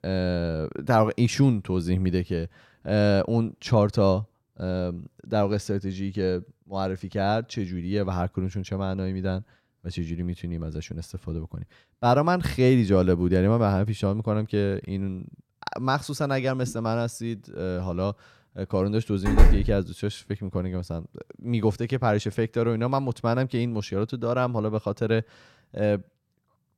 در واقع ایشون توضیح میده که اون چهار تا در واقع استراتژی که معرفی کرد چه جوریه و هر کدومشون چه معنایی میدن و چه جوری میتونیم ازشون استفاده بکنیم برای من خیلی جالب بود یعنی من به همه پیشنهاد میکنم که این مخصوصا اگر مثل من هستید حالا کارون داشت توضیح میداد که یکی از دوستاش فکر میکنه که مثلا میگفته که پریش فکر داره و اینا من مطمئنم که این مشکلات رو دارم حالا به خاطر